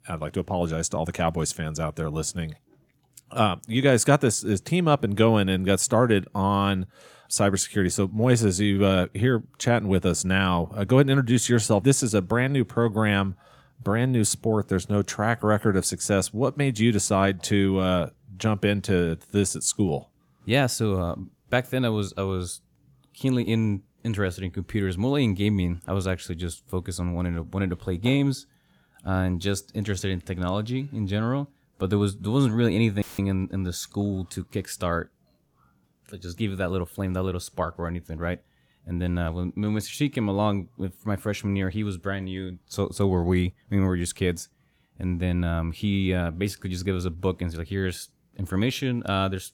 I'd like to apologize to all the Cowboys fans out there listening. Uh, you guys got this, this team up and going and got started on cybersecurity. So, Moises, you're uh, here chatting with us now, uh, go ahead and introduce yourself. This is a brand new program brand new sport there's no track record of success what made you decide to uh, jump into this at school yeah so uh, back then I was I was keenly in, interested in computers mostly in gaming I was actually just focused on wanting to wanting to play games uh, and just interested in technology in general but there was there wasn't really anything in in the school to kickstart to just give you that little flame that little spark or anything right and then uh, when Mr. Sheik came along with my freshman year, he was brand new. So so were we. I mean, we were just kids. And then um, he uh, basically just gave us a book and said, Here's information. Uh, there's